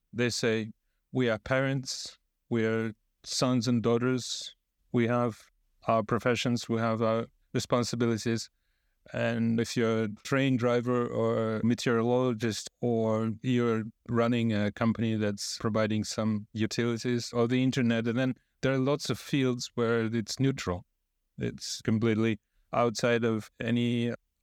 They say we are parents, we are sons and daughters, we have our professions, we have our responsibilities. And if you're a train driver or a meteorologist, or you're running a company that's providing some utilities or the internet, and then there are lots of fields where it's neutral, it's completely outside of any